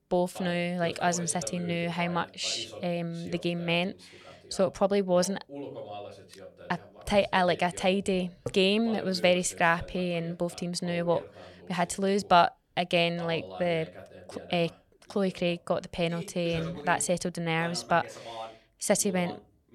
both knew like us and city knew how much um the game meant so it probably wasn't a t- a, like a tidy game it was very scrappy and both teams knew what we had to lose but again like the uh, Chloe Craig got the penalty and that settled the nerves. But City went